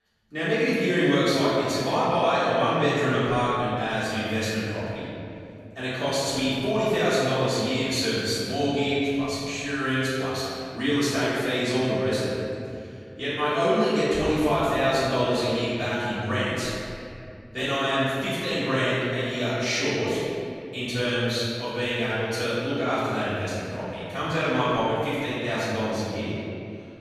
Now, negative gearing works like this if I buy a one bedroom apartment as an investment property, and it costs me $40,000 a year to service the mortgage plus insurance plus real estate fees all the rest of it yet i only get $25,000 a year back in rent then i am 15 grand a year short in terms of being able to look after that investment property it comes out of my pocket $15,000 a year